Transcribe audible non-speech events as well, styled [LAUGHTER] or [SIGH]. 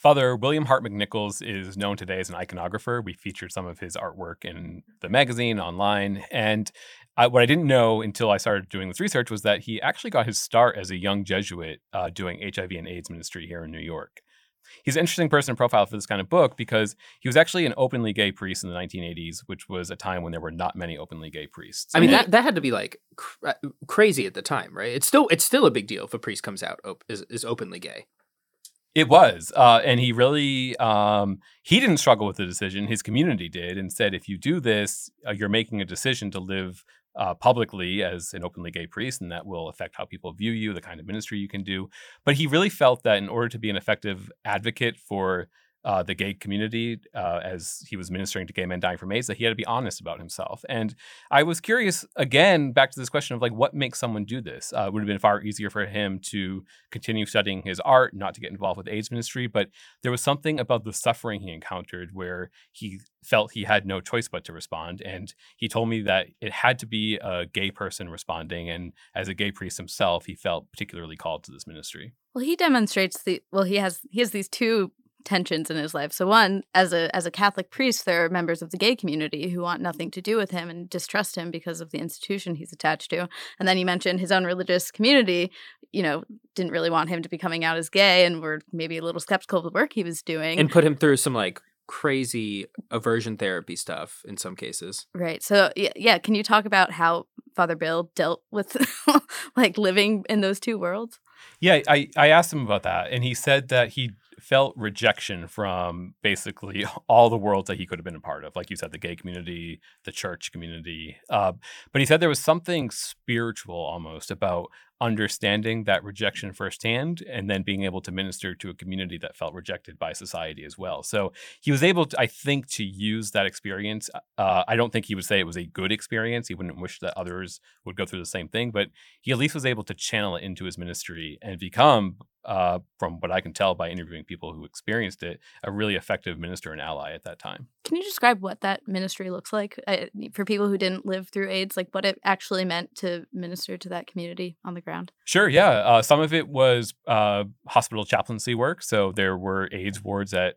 Father William Hart McNichols is known today as an iconographer. We featured some of his artwork in the magazine online. And I, what I didn't know until I started doing this research was that he actually got his start as a young Jesuit uh, doing HIV and AIDS ministry here in New York. He's an interesting person in profile for this kind of book because he was actually an openly gay priest in the 1980s, which was a time when there were not many openly gay priests. I and mean, that that had to be like cra- crazy at the time, right? It's still it's still a big deal if a priest comes out op- is is openly gay. It was, uh, and he really um, he didn't struggle with the decision. His community did, and said, "If you do this, uh, you're making a decision to live." uh publicly as an openly gay priest and that will affect how people view you the kind of ministry you can do but he really felt that in order to be an effective advocate for uh, the gay community uh, as he was ministering to gay men dying from aids that he had to be honest about himself and i was curious again back to this question of like what makes someone do this uh, it would have been far easier for him to continue studying his art not to get involved with aids ministry but there was something about the suffering he encountered where he felt he had no choice but to respond and he told me that it had to be a gay person responding and as a gay priest himself he felt particularly called to this ministry well he demonstrates the well he has he has these two tensions in his life. So one as a as a Catholic priest there are members of the gay community who want nothing to do with him and distrust him because of the institution he's attached to. And then he mentioned his own religious community, you know, didn't really want him to be coming out as gay and were maybe a little skeptical of the work he was doing and put him through some like crazy aversion therapy stuff in some cases. Right. So yeah, can you talk about how Father Bill dealt with [LAUGHS] like living in those two worlds? Yeah, I I asked him about that and he said that he Felt rejection from basically all the worlds that he could have been a part of. Like you said, the gay community, the church community. Uh, but he said there was something spiritual almost about understanding that rejection firsthand and then being able to minister to a community that felt rejected by society as well. So he was able, to, I think, to use that experience. Uh, I don't think he would say it was a good experience. He wouldn't wish that others would go through the same thing, but he at least was able to channel it into his ministry and become. Uh, from what I can tell by interviewing people who experienced it, a really effective minister and ally at that time. Can you describe what that ministry looks like I, for people who didn't live through AIDS, like what it actually meant to minister to that community on the ground? Sure, yeah. Uh, some of it was uh, hospital chaplaincy work. So there were AIDS wards at